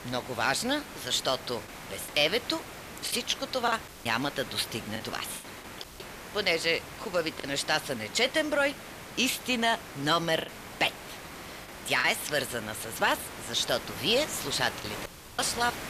много важна, защото без Евето. Всичко това няма да достигне до вас. понеже хубавите неща са нечетен брой, истина номер 5. Тя е свързана с вас, защото вие, слушателите Бошлав,